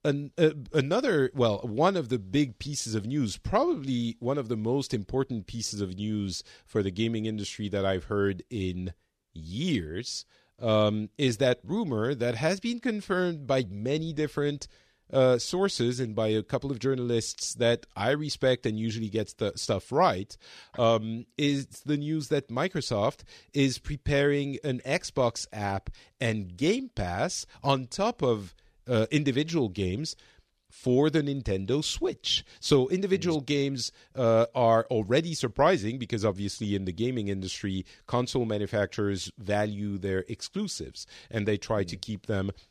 An, uh, another well one of the big pieces of news probably one of the most important pieces of news for the gaming industry that i've heard in years um, is that rumor that has been confirmed by many different uh, sources and by a couple of journalists that i respect and usually gets the stuff right um, is the news that microsoft is preparing an xbox app and game pass on top of uh, individual games for the Nintendo Switch. So, individual games uh, are already surprising because, obviously, in the gaming industry, console manufacturers value their exclusives and they try mm-hmm. to keep them